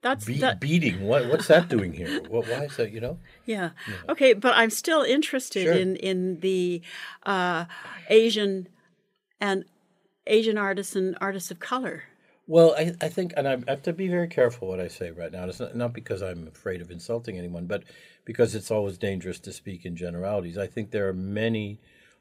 that's be- that- beating what, What's that doing here? Why is that you know? Yeah, yeah. okay, but I'm still interested sure. in in the uh, Asian and Asian artists and artists of color. Well, I, I think and I have to be very careful what I say right now. It's not, not because I'm afraid of insulting anyone, but because it's always dangerous to speak in generalities. I think there are many